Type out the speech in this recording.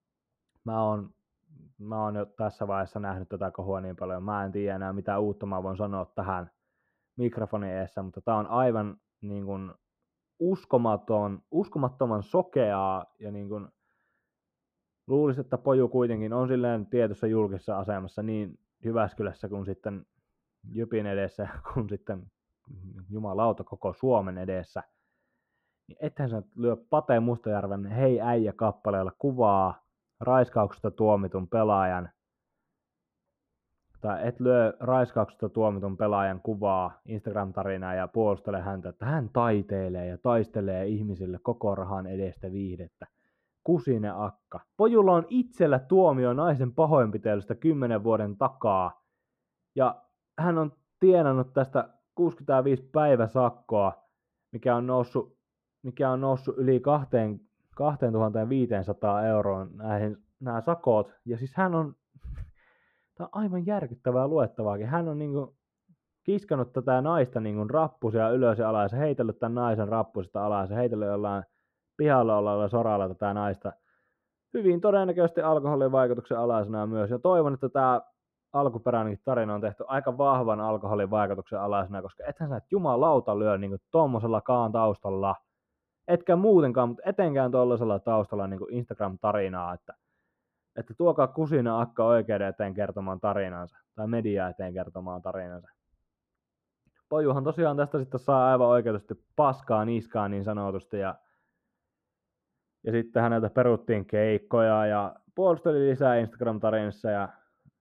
Mä oon mä oon jo tässä vaiheessa nähnyt tätä kohua niin paljon, mä en tiedä enää mitä uutta mä voin sanoa tähän mikrofonin eessä, mutta tää on aivan niin uskomaton, uskomattoman sokeaa ja niin luulisin, että poju kuitenkin on silleen tietyssä julkisessa asemassa niin Hyväskylässä kuin sitten Jypin edessä ja kuin sitten Jumalauta koko Suomen edessä. Niin ettehän sä lyö Pate Mustajärven hei äijä kappaleella kuvaa, raiskauksesta tuomitun pelaajan, tai et lyö raiskauksesta tuomitun pelaajan kuvaa Instagram-tarinaa ja puolustele häntä, että hän taiteilee ja taistelee ihmisille koko rahan edestä viihdettä. Kusine akka. Pojulla on itsellä tuomio naisen pahoinpitelystä 10 vuoden takaa, ja hän on tienannut tästä 65 päivä sakkoa mikä on noussut, mikä on noussut yli kahteen, 2500 euroa näihin, nämä sakot. Ja siis hän on, tämä on aivan järkyttävää luettavaakin. Hän on niinku tätä naista niinkuin rappusia ylös ja alas, ja heitellyt tämän naisen rappusista alas, ja heitellyt jollain pihalla olla soralla tätä naista. Hyvin todennäköisesti alkoholin vaikutuksen alaisena myös. Ja toivon, että tämä alkuperäinen tarina on tehty aika vahvan alkoholin vaikutuksen alaisena, koska ethän sä et jumalauta lyö niin kaan taustalla etkä muutenkaan, mutta etenkään tuollaisella taustalla niin Instagram-tarinaa, että, että tuokaa kusina akka oikeuden eteen kertomaan tarinansa, tai media eteen kertomaan tarinansa. Pojuhan tosiaan tästä sitten saa aivan oikeutusti paskaa niskaan niin sanotusti, ja, ja sitten häneltä peruttiin keikkoja, ja puolusteli lisää Instagram-tarinassa, ja